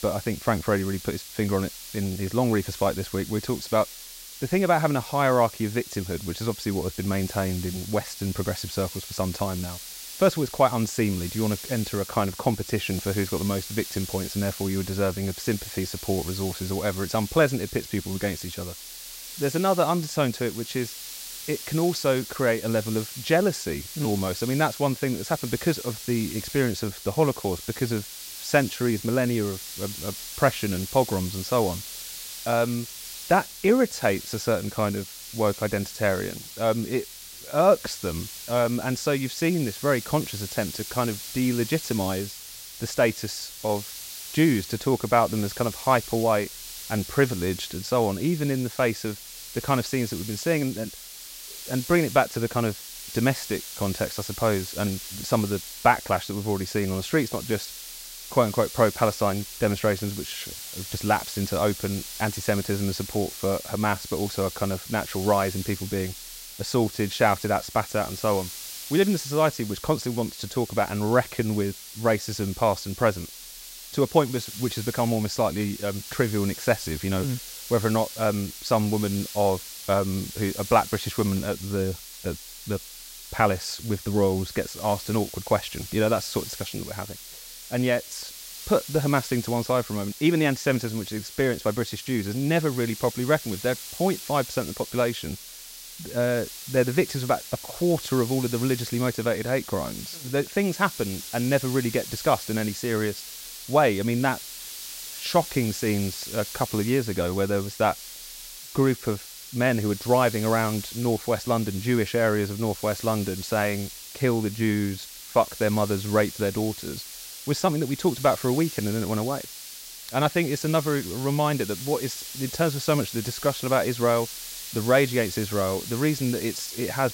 but I think Frank Frady really put his finger on it in his Long Reefers fight this week, where he talks about. The thing about having a hierarchy of victimhood, which is obviously what has been maintained in Western progressive circles for some time now, first of all, it's quite unseemly. Do you want to enter a kind of competition for who's got the most victim points and therefore you're deserving of sympathy, support, resources, or whatever? It's unpleasant. It pits people against each other. There's another undertone to it, which is it can also create a level of jealousy mm-hmm. almost. I mean, that's one thing that's happened because of the experience of the Holocaust, because of centuries, millennia of oppression and pogroms and so on. Um, that irritates a certain kind of woke identitarian. Um, it irks them, um, and so you've seen this very conscious attempt to kind of delegitimize the status of Jews to talk about them as kind of hyper white and privileged, and so on, even in the face of the kind of scenes that we've been seeing. And and bringing it back to the kind of domestic context, I suppose, and some of the backlash that we've already seen on the streets, not just quote-unquote pro-Palestine demonstrations which have just lapsed into open anti-Semitism and support for Hamas but also a kind of natural rise in people being assaulted, shouted at, spat at and so on. We live in a society which constantly wants to talk about and reckon with racism past and present to a point which has become almost slightly um, trivial and excessive, you know, mm. whether or not um, some woman of um, who, a black British woman at the, at the palace with the royals gets asked an awkward question you know, that's the sort of discussion that we're having and yet, put the Hamas thing to one side for a moment. Even the anti-Semitism which is experienced by British Jews is never really properly reckoned with. They're 0.5% of the population. Uh, they're the victims of about a quarter of all of the religiously motivated hate crimes. Mm. The, things happen and never really get discussed in any serious way. I mean, that shocking scenes a couple of years ago, where there was that group of men who were driving around northwest London, Jewish areas of northwest London, saying "kill the Jews, fuck their mothers, rape their daughters." was something that we talked about for a week and then it went away and i think it's another reminder that what is in terms of so much the discussion about israel the rage against israel the reason that it's it has